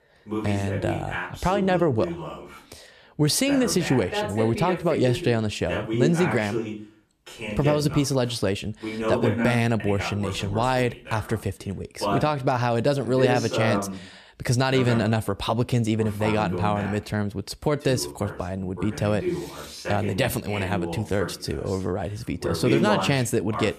And uh, I probably never will. We're seeing this situation where we talked about yesterday on the show, Lindsey Graham proposed a piece of legislation that would ban abortion nationwide after 15 weeks. We talked about how it doesn't really have a chance because not even enough Republicans, even if they got in power in the midterms, would support this. Of course Biden would veto it. Um they definitely want to have a two-thirds to override his veto. So there's not a chance that it would get